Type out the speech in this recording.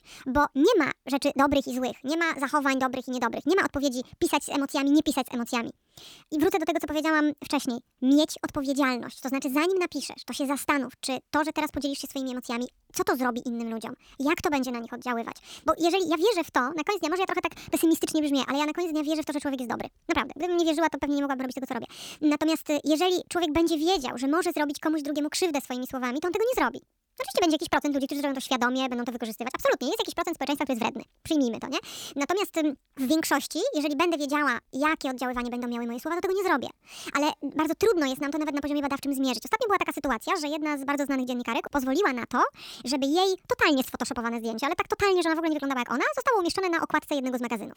bo nie ma rzeczy dobrych i złych, nie ma zachowań dobrych i niedobrych, nie ma odpowiedzi pisać z emocjami, nie pisać z emocjami. I wrócę do tego, co powiedziałam wcześniej. Mieć odpowiedzialność, to znaczy zanim napiszesz, to się zastanów, czy to, że teraz podzielisz się swoimi emocjami, co to zrobi innym ludziom? Jak to będzie na nich oddziaływać? Bo jeżeli ja wierzę w to, na koniec dnia, może ja trochę tak pesymistycznie brzmię, ale ja na koniec dnia wierzę w to, że człowiek jest dobry. Naprawdę. Gdybym nie wierzyła, to pewnie nie mogłabym robić tego, co robię. Natomiast jeżeli człowiek będzie wiedział, że może zrobić komuś drugiemu krzywdę swoimi słowami, to on tego nie zrobi. Oczywiście będzie jakiś procent ludzi, którzy zrobią to świadomie, będą to wykorzystywać. Absolutnie. Jest jakiś procent społeczeństwa, który jest wredny. Przyjmijmy to, nie? Natomiast, w większości, jeżeli będę wiedziała, jakie oddziaływanie będą miały moje słowa, to tego nie zrobię. Ale bardzo trudno jest nam to nawet na poziomie badawczym zmierzyć. Ostatnio była taka sytuacja, że jedna z bardzo znanych dziennikarek pozwoliła na to, żeby jej totalnie sfotoshopowane zdjęcie, ale tak totalnie, że ona w ogóle nie wyglądała jak ona, zostało umieszczone na okładce jednego z